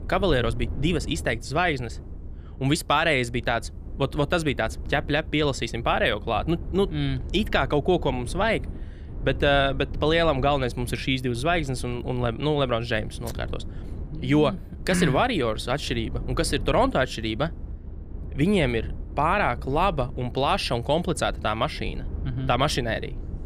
klients. Pieliksnas rips, jau tāds ot, ot, ot, bija klients, jau tāds bija klients. Es pat teiktu, ka mums ir šīs divas zvaigznes, un tāda arī ir otrā daļa. Jo kas ir variants, ja ir otrs, un kas ir Toronto atšķirība? Un un tā mašīna, uh -huh. tā nu, okay, labi, tev ir tā līnija, kas manā